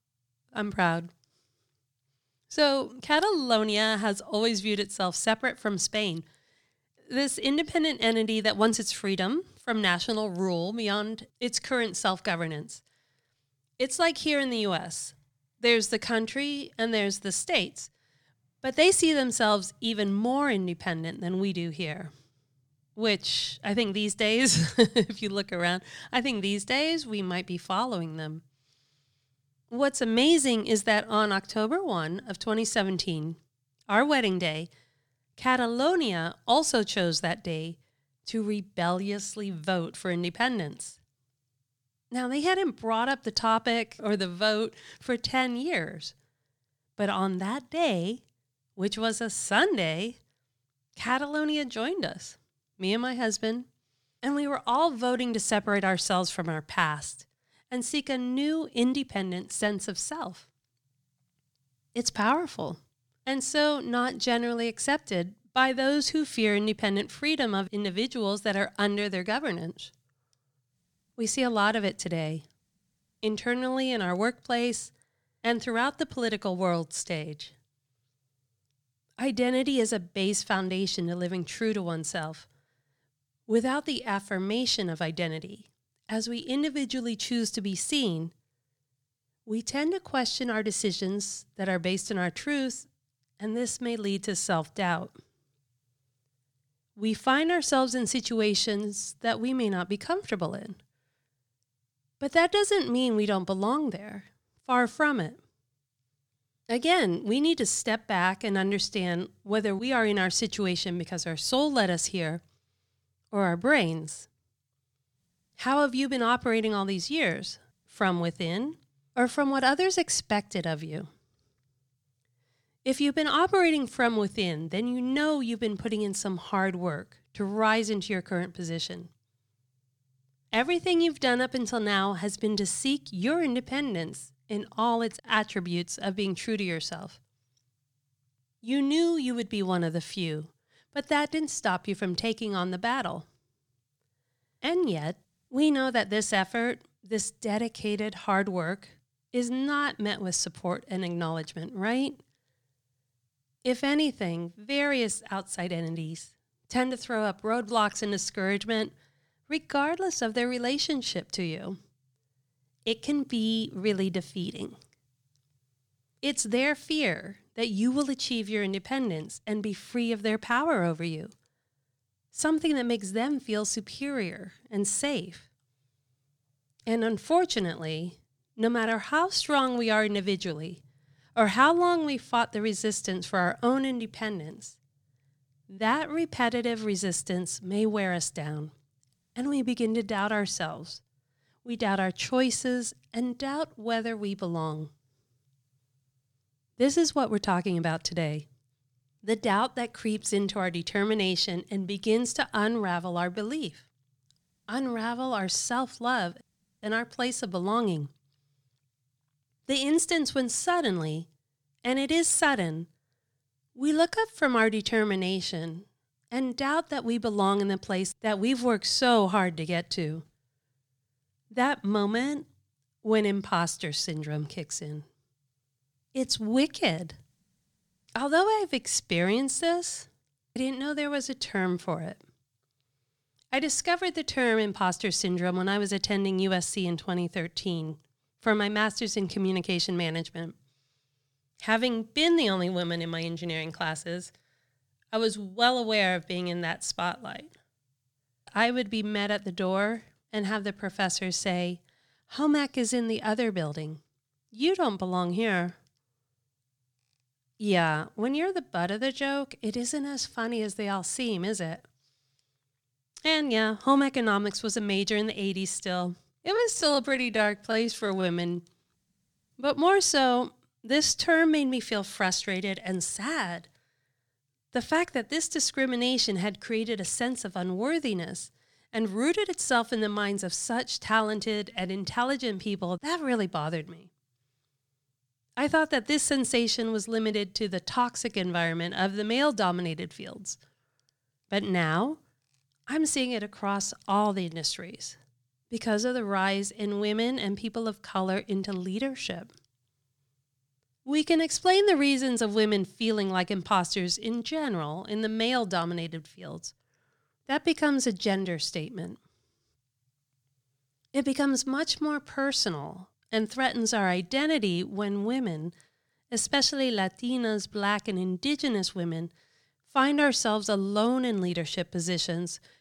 oh, I'm proud. So Catalonia has always viewed itself separate from Spain, this independent entity that wants its freedom from national rule beyond its current self governance. It's like here in the US there's the country and there's the states, but they see themselves even more independent than we do here. Which I think these days, if you look around, I think these days we might be following them. What's amazing is that on October 1 of 2017, our wedding day, Catalonia also chose that day to rebelliously vote for independence. Now, they hadn't brought up the topic or the vote for 10 years, but on that day, which was a Sunday, Catalonia joined us. Me and my husband, and we were all voting to separate ourselves from our past and seek a new independent sense of self. It's powerful, and so not generally accepted by those who fear independent freedom of individuals that are under their governance. We see a lot of it today, internally in our workplace and throughout the political world stage. Identity is a base foundation to living true to oneself. Without the affirmation of identity, as we individually choose to be seen, we tend to question our decisions that are based on our truth, and this may lead to self doubt. We find ourselves in situations that we may not be comfortable in, but that doesn't mean we don't belong there. Far from it. Again, we need to step back and understand whether we are in our situation because our soul led us here. Or our brains. How have you been operating all these years? From within or from what others expected of you? If you've been operating from within, then you know you've been putting in some hard work to rise into your current position. Everything you've done up until now has been to seek your independence in all its attributes of being true to yourself. You knew you would be one of the few. But that didn't stop you from taking on the battle. And yet, we know that this effort, this dedicated hard work, is not met with support and acknowledgement, right? If anything, various outside entities tend to throw up roadblocks and discouragement, regardless of their relationship to you. It can be really defeating, it's their fear. That you will achieve your independence and be free of their power over you, something that makes them feel superior and safe. And unfortunately, no matter how strong we are individually, or how long we fought the resistance for our own independence, that repetitive resistance may wear us down and we begin to doubt ourselves. We doubt our choices and doubt whether we belong. This is what we're talking about today. The doubt that creeps into our determination and begins to unravel our belief, unravel our self love, and our place of belonging. The instance when suddenly, and it is sudden, we look up from our determination and doubt that we belong in the place that we've worked so hard to get to. That moment when imposter syndrome kicks in it's wicked although i've experienced this i didn't know there was a term for it i discovered the term imposter syndrome when i was attending usc in 2013 for my master's in communication management. having been the only woman in my engineering classes i was well aware of being in that spotlight i would be met at the door and have the professor say homac is in the other building you don't belong here. Yeah, when you're the butt of the joke, it isn't as funny as they all seem, is it? And yeah, home economics was a major in the 80s still. It was still a pretty dark place for women. But more so, this term made me feel frustrated and sad. The fact that this discrimination had created a sense of unworthiness and rooted itself in the minds of such talented and intelligent people that really bothered me. I thought that this sensation was limited to the toxic environment of the male dominated fields. But now, I'm seeing it across all the industries because of the rise in women and people of color into leadership. We can explain the reasons of women feeling like imposters in general in the male dominated fields. That becomes a gender statement, it becomes much more personal. And threatens our identity when women, especially Latinas, Black, and Indigenous women, find ourselves alone in leadership positions